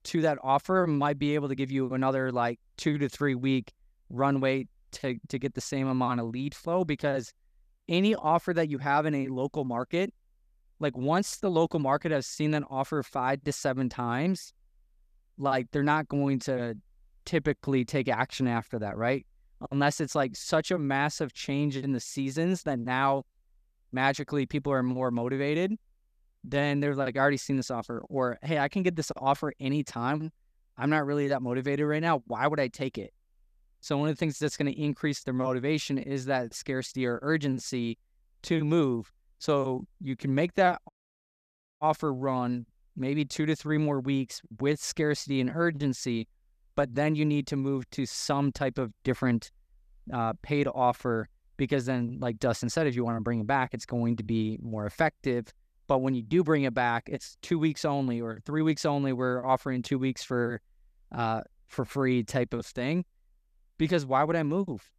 to that offer might be able to give you another like two to three week runway to to get the same amount of lead flow. Because any offer that you have in a local market, like once the local market has seen that offer five to seven times, like they're not going to. Typically, take action after that, right? Unless it's like such a massive change in the seasons that now magically people are more motivated, then they're like, I already seen this offer, or hey, I can get this offer anytime. I'm not really that motivated right now. Why would I take it? So, one of the things that's going to increase their motivation is that scarcity or urgency to move. So, you can make that offer run maybe two to three more weeks with scarcity and urgency. But then you need to move to some type of different uh, paid offer because then, like Dustin said, if you want to bring it back, it's going to be more effective. But when you do bring it back, it's two weeks only or three weeks only. We're offering two weeks for uh, for free type of thing because why would I move?